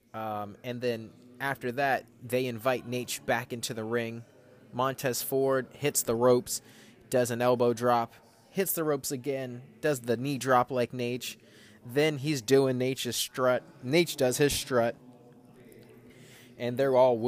and then after that, they invite Nate back into the ring. Montez Ford hits the ropes, does an elbow drop, hits the ropes again, does the knee drop like Nate. Then he's doing Nate's strut. Nate does his strut, and they're all